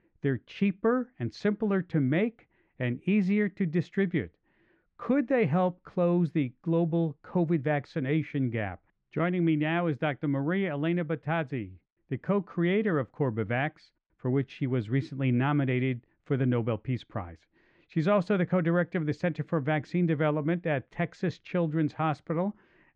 They're cheaper and simpler to make and easier to distribute. Could they help close the global COVID vaccination gap? Joining me now is Dr. Maria Elena Batazzi, the co creator of Corbivax, for which she was recently nominated for the Nobel Peace Prize. She's also the co director of the Center for Vaccine Development at Texas Children's Hospital